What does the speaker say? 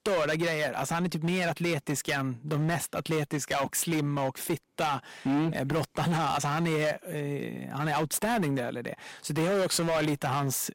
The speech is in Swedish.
grejer. Alltså, han är typ mer atletisk än de mest atletiska och slimma och fitta mm. eh, brottarna. Alltså, han, är, eh, han är outstanding. Det, eller det Så det. har ju också varit lite hans